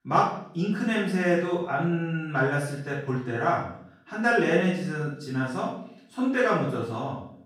막 잉크 냄새도 안 말랐을 때볼 때랑 한달 내내 지나서 손때가 묻어서,